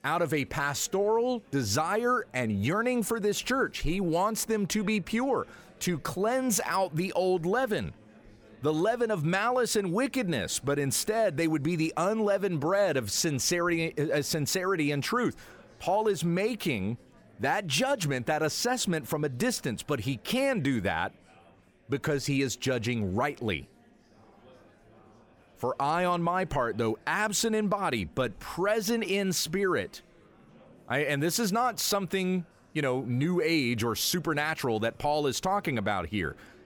out of a pastoral desire and yearning for this church. He wants them to be pure, to cleanse out the old leaven, the leaven of malice and wickedness, but instead they would be the unleavened bread of sincerity, uh, sincerity and truth. Paul is making that judgment, that assessment from a distance, but he can do that because he is judging rightly. For I, on my part, though absent in body, but present in spirit, I, and this is not something, you know, new age or supernatural that Paul is talking about here.